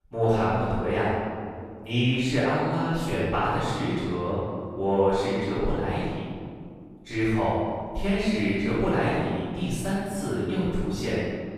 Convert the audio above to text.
穆罕默德呀，你是安拉选拔的使者，我是哲布莱里。”之后，天使哲布莱里第三次又出现。